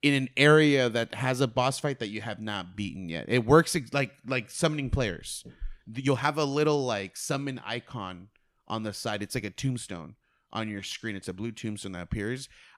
in an area that has a boss fight that you have not beaten yet. It works ex- like like summoning players. You'll have a little like summon icon on the side. It's like a tombstone on your screen. It's a blue tombstone that appears.